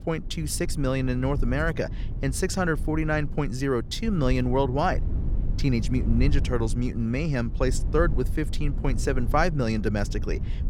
million in north america and $649.02 million worldwide teenage mutant ninja turtles mutant mayhem placed third with $15.75 million domestically